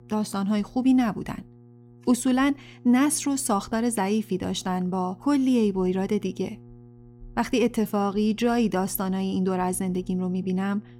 داستانهای خوبی نبودن. اصولا نصر و ساختار ضعیفی داشتن با کلی ای بویراد دیگه. وقتی اتفاقی جایی داستانای این دور از زندگیم رو میبینم